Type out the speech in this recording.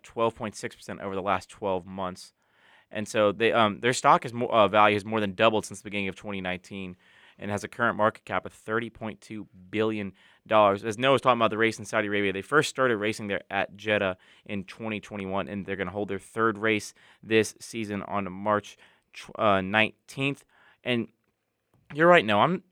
12.6% over the last 12 months. And so they, um, their stock is more, uh, value has more than doubled since the beginning of 2019 and has a current market cap of $30.2 billion. As Noah's talking about the race in Saudi Arabia, they first started racing there at Jeddah in 2021 and they're going to hold their third race this season on March. Uh, 19th. And you're right. No, I'm